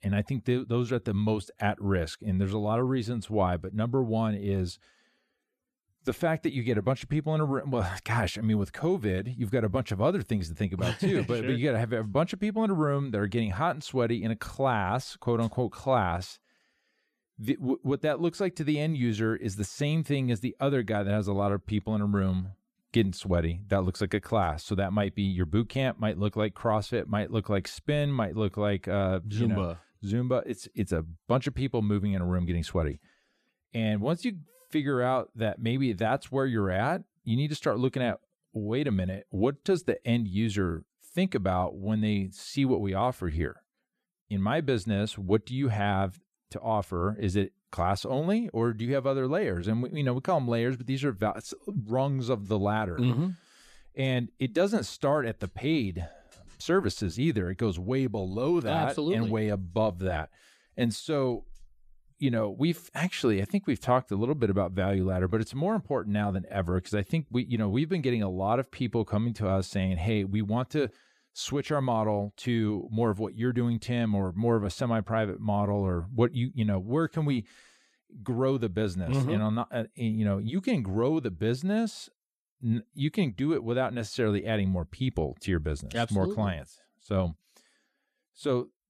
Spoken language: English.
And I think th- those are at the most at risk. And there's a lot of reasons why, but number one is. The fact that you get a bunch of people in a room—well, gosh—I mean, with COVID, you've got a bunch of other things to think about too. But, sure. but you got to have a bunch of people in a room that are getting hot and sweaty in a class, quote unquote class. The, w- what that looks like to the end user is the same thing as the other guy that has a lot of people in a room getting sweaty. That looks like a class. So that might be your boot camp. Might look like CrossFit. Might look like spin. Might look like uh, Zumba. You know, Zumba. It's it's a bunch of people moving in a room getting sweaty and once you figure out that maybe that's where you're at you need to start looking at wait a minute what does the end user think about when they see what we offer here in my business what do you have to offer is it class only or do you have other layers and we, you know we call them layers but these are val- rungs of the ladder mm-hmm. and it doesn't start at the paid services either it goes way below that oh, and way above that and so you know we've actually i think we've talked a little bit about value ladder but it's more important now than ever cuz i think we you know we've been getting a lot of people coming to us saying hey we want to switch our model to more of what you're doing tim or more of a semi private model or what you you know where can we grow the business you mm-hmm. know not uh, and, you know you can grow the business n- you can do it without necessarily adding more people to your business Absolutely. more clients so so